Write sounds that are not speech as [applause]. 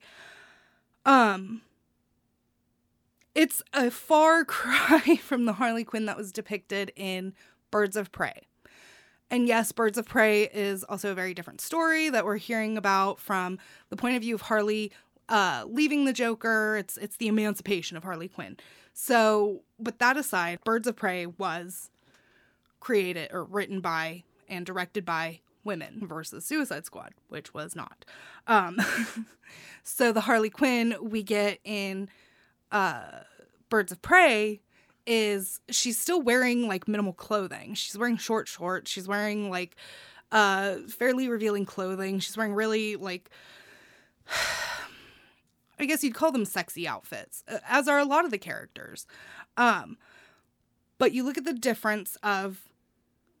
Um, it's a far cry from the Harley Quinn that was depicted in Birds of Prey. And yes, Birds of Prey is also a very different story that we're hearing about from the point of view of Harley uh, leaving the Joker. It's, it's the emancipation of Harley Quinn. So, with that aside, Birds of Prey was created or written by and directed by women versus Suicide Squad, which was not. Um, [laughs] so, the Harley Quinn we get in uh, Birds of Prey. Is she's still wearing like minimal clothing? She's wearing short shorts. She's wearing like uh, fairly revealing clothing. She's wearing really like, [sighs] I guess you'd call them sexy outfits. As are a lot of the characters. Um, but you look at the difference of